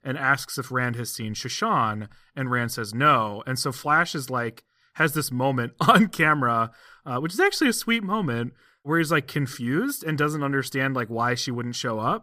and asks if Rand has seen Shoshon, And Rand says no, and so Flash is like has this moment on camera, uh, which is actually a sweet moment where he's like confused and doesn't understand like why she wouldn't show up